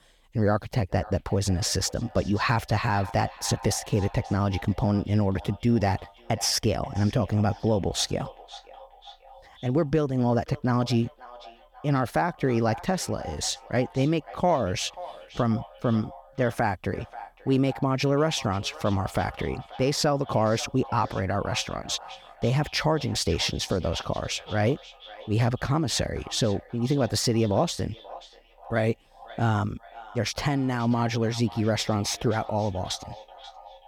and re-architect that that poisonous system. but you have to have that sophisticated technology component in order to do that at scale and I'm talking about global scale and we're building all that technology in our factory like tesla is right they make cars from from their factory we make modular restaurants from our factory they sell the cars we operate our restaurants they have charging stations for those cars right we have a commissary so when you think about the city of austin right um, there's 10 now modular ziki restaurants throughout all of austin